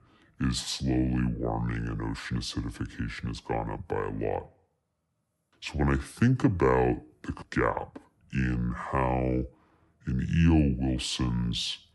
is slowly warming and ocean acidification has gone up by a lot. So when I think about the gap in how in E.O. Wilson's